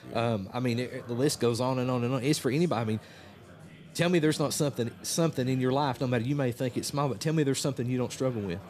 Um, I mean, it, the list goes on and on and on. It's for anybody. I mean, tell me there's not something something in your life, no matter you may think it's small, but tell me there's something you don't struggle with.